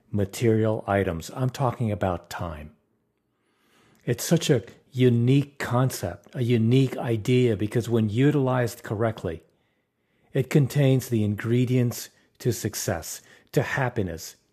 material items, I'm talking about time. It's such a unique concept, a unique idea, because when utilized correctly, it contains the ingredients to success to happiness